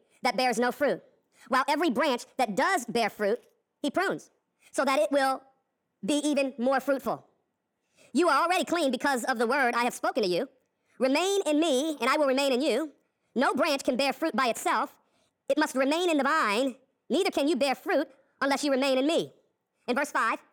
that bears no fruit." While every branch that does bear fruit, he prunes, so that it will be even more fruitful. You are already clean because of the word I have spoken to you. Remain in me, and I will remain in you. No branch can bear fruit by itself, it must remain in the vine. Neither can you bear fruit unless you remain in me. In verse 5,